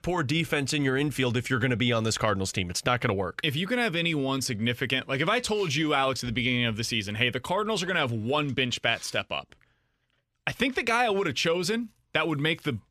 poor defense in your infield if you're going to be on this cardinals team it's not going to work if you can have any one significant like if i told you alex at the beginning of the season hey the cardinals are going to have one bench bat step up i think the guy i would have chosen that would make the